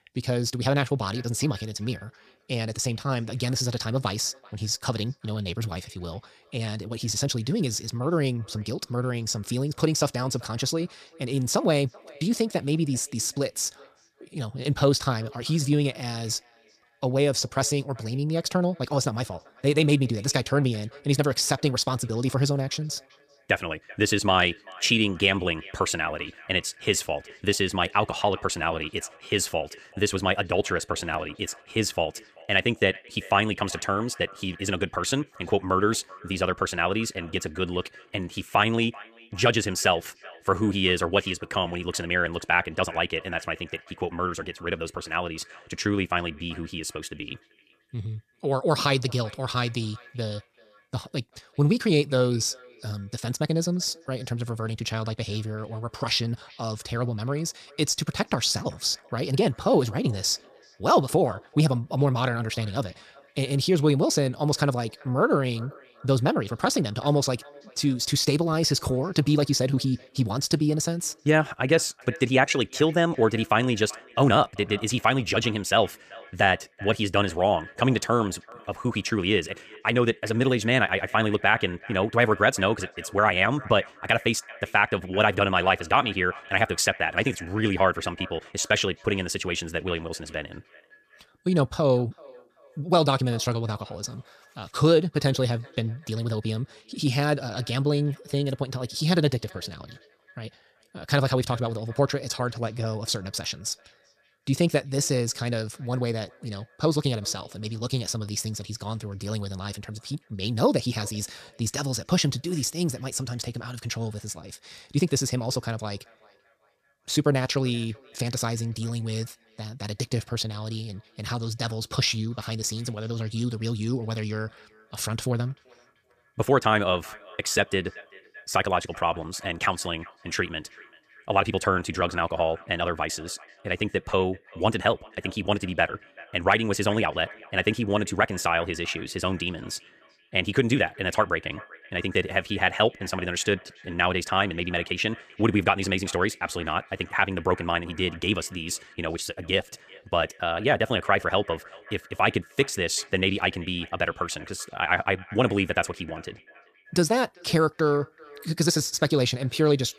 because do we have an actual body it doesn't seem like it it's a mirror and at the same time again this is at a time of vice when he's coveting you know a neighbor's wife if you will and what he's essentially doing is is murdering some guilt murdering some feelings putting stuff down subconsciously and in some way do you think that maybe these these splits you know, impose time. Or he's viewing it as a way of suppressing or blaming the external. Like, oh, it's not my fault. They they made me do that. This guy turned me in, and he's never accepting responsibility for his own actions. Definitely, this is my cheating, gambling personality, and it's his fault. This is my alcoholic personality. It's his fault. This was my adulterous personality. It's his fault. And I think that he finally comes to terms that he isn't a good person, and quote murders these other personalities and gets a good look. And he finally judges himself for who he is or what he has become when he looks in the mirror and looks back and doesn't like it. And that's why I think that he quote murders or gets rid of those personalities to truly finally be who he is supposed to be, mm-hmm. or or hide the guilt or hide the the. The, like when we create those um, defense mechanisms, right, in terms of reverting to childlike behavior or repression of terrible memories, it's to protect ourselves, right? And again, Poe is writing this well before we have a, a more modern understanding of it. And, and here's William Wilson almost kind of like murdering those memories, repressing them to almost like to to stabilize his core, to be like you said, who he he wants to be in a sense? Yeah, I guess, but did he actually kill them or did he finally just own up? Did, did is he finally judging himself that what he's done is wrong, coming to terms of who he truly is. I know that as a middle-aged man, I I finally look back and, you know, do I have regrets? No, because it, it's where I am, but I gotta face the fact of what I've done in my life has got me here, and I have to accept that. And I think it's really hard for some people, especially putting in the situations that William Wilson has been in. Well, you know, Poe, well documented, struggled with alcoholism, uh, could potentially have been dealing with opium. He, he had a, a gambling thing at a point in time, like he had an addictive personality, right? Uh, kind of like how we've talked about with the oval portrait, it's hard to let go of certain obsessions. Do you think that this is kind of one way that, you know, Poe's looking at himself and maybe looking at some of these things that he's gone through or dealing with in life in terms of he may know that he has these these devils that push him to do these things that might sometimes take him out of control with his life? Do you think this is him also kind of like supernaturally fantasizing, dealing with that, that addictive personality and and how those devils push you behind the scenes and whether those are you the real you or whether you're a front for them. Before a time of accepted psychological problems and counseling and treatment, a lot of people turn to drugs and alcohol and other vices. And I think that Poe wanted help. I think he wanted to be better and writing was his only outlet and i think he wanted to reconcile his issues his own demons and he couldn't do that and that's heartbreaking and i think that have he had help and somebody that understood in nowadays time and maybe medication would we've gotten these amazing stories absolutely not i think having the broken mind and he did gave us these you know which is a gift but uh, yeah definitely a cry for help of if if I could fix this, then maybe I can be a better person because I I, I want to believe that that's what he wanted. Does that character, because this is speculation and purely just